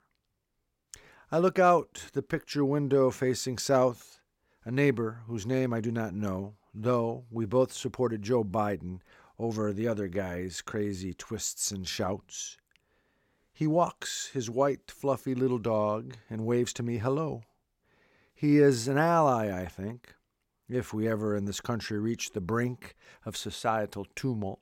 I look out the picture window facing south, a neighbor whose name I do not know, though we both supported Joe Biden over the other guy's crazy twists and shouts. He walks his white, fluffy little dog and waves to me hello. He is an ally, I think, if we ever in this country reach the brink of societal tumult.